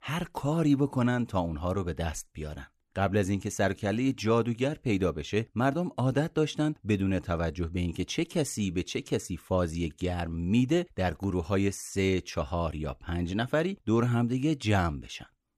هر کاری بکنند تا اونها رو به دست بیارن. قبل از اینکه سرکله جادوگر پیدا بشه مردم عادت داشتند بدون توجه به اینکه چه کسی به چه کسی فازی گرم میده در گروه های سه، چهار یا پنج نفری دور همدیگه جمع بشن